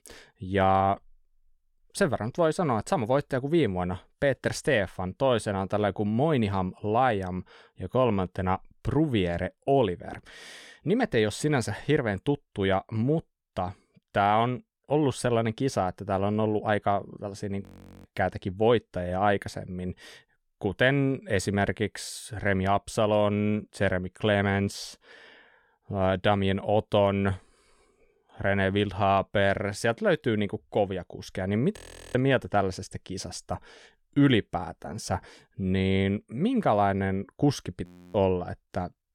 ja sen verran nyt voi sanoa, että sama voittaja kuin viime vuonna, Peter Stefan, toisena on tällainen kuin Moiniham Lajam ja kolmantena Bruviere Oliver. Nimet ei ole sinänsä hirveän tuttuja, mutta tämä on ollut sellainen kisa, että täällä on ollut aika tällaisia niin nimekkäitäkin voittajia aikaisemmin, kuten esimerkiksi Remi Absalon, Jeremy Clemens, Damien Oton, René Wildhaber, sieltä löytyy niin kovia kuskeja, niin mitä olette mieltä tällaisesta kisasta ylipäätänsä, niin minkälainen kuski pitäisi olla, että